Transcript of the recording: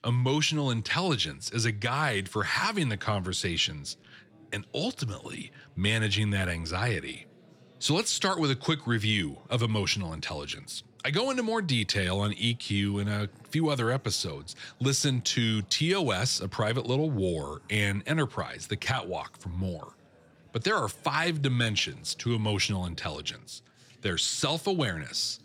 emotional intelligence as a guide for having the conversations and ultimately managing that anxiety. So let's start with a quick review of emotional intelligence. I go into more detail on EQ in a few other episodes. Listen to TOS, A Private Little War, and Enterprise: The Catwalk for more. But there are five dimensions to emotional intelligence. There's self-awareness,